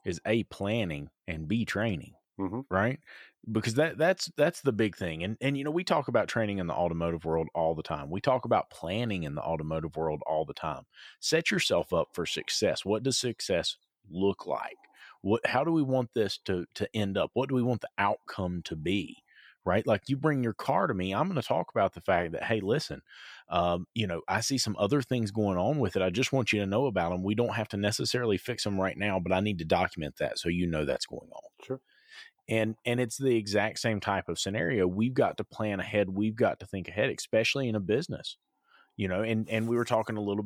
is a planning and B training, mm-hmm. right? Because that that's that's the big thing. And and you know, we talk about training in the automotive world all the time. We talk about planning in the automotive world all the time. Set yourself up for success. What does success look like? What how do we want this to to end up? What do we want the outcome to be? Right, like you bring your car to me, I'm going to talk about the fact that, hey, listen, um, you know, I see some other things going on with it. I just want you to know about them. We don't have to necessarily fix them right now, but I need to document that so you know that's going on. Sure. And and it's the exact same type of scenario. We've got to plan ahead. We've got to think ahead, especially in a business, you know. And and we were talking a